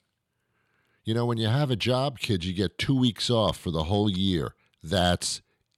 You know, when you have a job, kids, you get two weeks off for the whole year. That's